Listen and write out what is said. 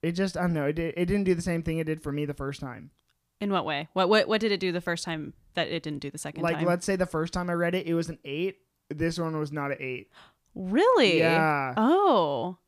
it just I don't know. It did. It didn't do the same thing it did for me the first time. In what way? What what what did it do the first time that it didn't do the second? Like, time? Like let's say the first time I read it, it was an eight. This one was not an eight. Really? Yeah. Oh.